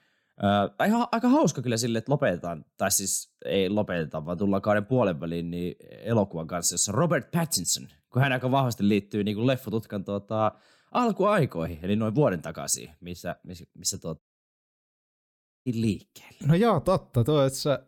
Aika hauska kyllä sille, että lopetetaan, tai siis ei lopeteta, vaan tullaan kauden puolen väliin niin elokuvan kanssa, jossa Robert Pattinson, kun hän aika vahvasti liittyy niin kuin leffututkan tuota, alkuaikoihin, eli noin vuoden takaisin, missä, missä, missä, tuota, laitettiin liikkeelle. No joo, totta. Tuo on